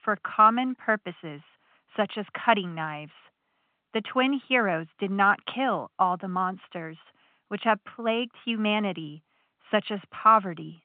for common purposes such as cutting knives. The twin heroes did not kill all the monsters which have plagued humanity, such as poverty